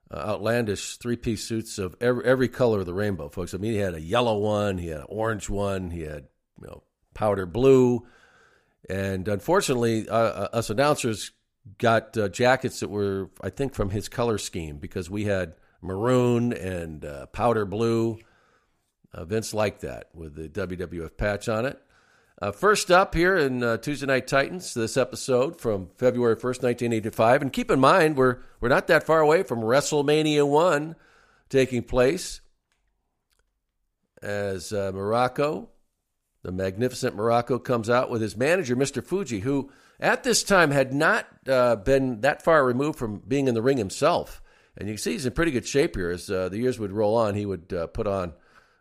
outlandish three-piece suits of every, every color of the rainbow folks. I mean he had a yellow one, he had an orange one. he had you know powder blue. And unfortunately, uh, us announcers got uh, jackets that were, I think from his color scheme because we had maroon and uh, powder blue uh, events like that with the WWF patch on it uh, first up here in uh, Tuesday Night Titans, this episode from February 1st, 1985. And keep in mind, we're we're not that far away from WrestleMania 1 taking place as uh, Morocco, the magnificent Morocco, comes out with his manager, Mr. Fuji, who at this time had not uh, been that far removed from being in the ring himself. And you can see he's in pretty good shape here. As uh, the years would roll on, he would uh, put on